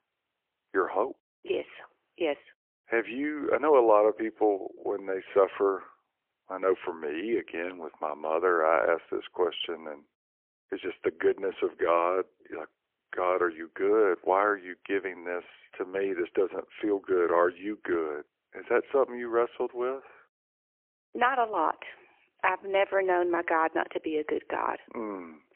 your hope. Yes. Yes. Have you I know a lot of people when they suffer, I know for me, again, with my mother, I asked this question and it's just the goodness of God. You're like, God, are you good? Why are you giving this to me? This doesn't feel good. Are you good? Is that something you wrestled with? Not a lot. I've never known my God not to be a good God, mm.